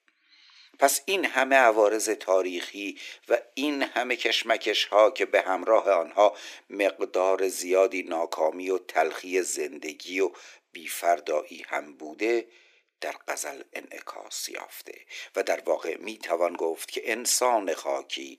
پس این همه عوارض تاریخی و این همه کشمکش ها که به همراه آنها مقدار زیادی ناکامی و تلخی زندگی و بیفردایی هم بوده در قزل انعکاس یافته و در واقع می توان گفت که انسان